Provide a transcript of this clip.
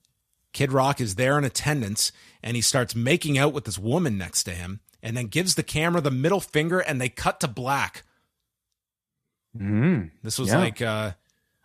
Kid Rock is there in attendance, and he starts making out with this woman next to him, and then gives the camera the middle finger, and they cut to black. Mm-hmm. This was yeah. like, uh,